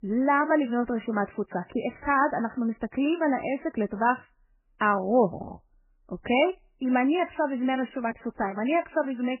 למה לבנות רשימת תפוצה? כי אחד, אנחנו מסתכלים על העסק לטווח ארוך, אוקיי? אם אני עכשיו אבנה רשימת תפוצה, אם אני עכשיו אבנה